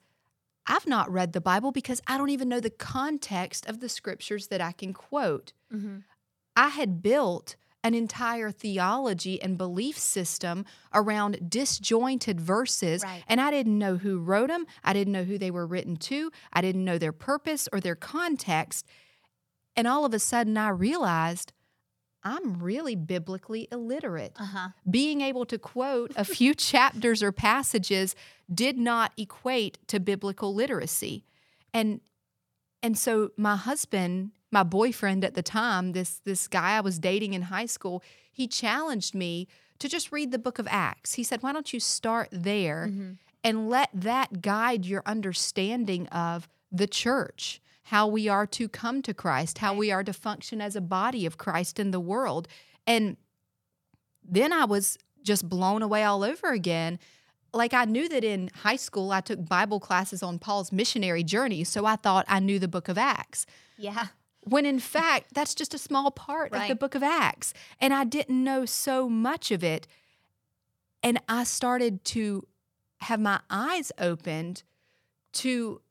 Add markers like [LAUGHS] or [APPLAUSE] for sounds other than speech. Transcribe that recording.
I've not read the Bible because I don't even know the context of the scriptures that I can quote. Mm-hmm. I had built an entire theology and belief system around disjointed verses, right. and I didn't know who wrote them. I didn't know who they were written to. I didn't know their purpose or their context. And all of a sudden, I realized. I'm really biblically illiterate. Uh-huh. Being able to quote a few [LAUGHS] chapters or passages did not equate to biblical literacy. And, and so, my husband, my boyfriend at the time, this, this guy I was dating in high school, he challenged me to just read the book of Acts. He said, Why don't you start there mm-hmm. and let that guide your understanding of the church? How we are to come to Christ, how we are to function as a body of Christ in the world. And then I was just blown away all over again. Like I knew that in high school I took Bible classes on Paul's missionary journey, so I thought I knew the book of Acts. Yeah. When in fact, that's just a small part right. of the book of Acts, and I didn't know so much of it. And I started to have my eyes opened. To,